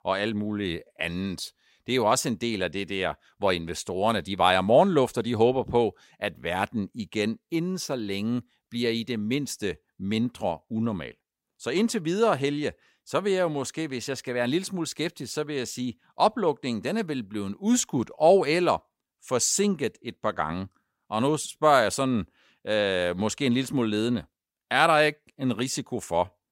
og alt muligt andet. Det er jo også en del af det der, hvor investorerne de vejer morgenluft, og de håber på, at verden igen inden så længe bliver i det mindste mindre unormal. Så indtil videre helge, så vil jeg jo måske, hvis jeg skal være en lille smule skeptisk, så vil jeg sige, at oplukningen er vel blevet udskudt og eller forsinket et par gange. Og nu spørger jeg sådan øh, måske en lille smule ledende. Er der ikke en risiko for,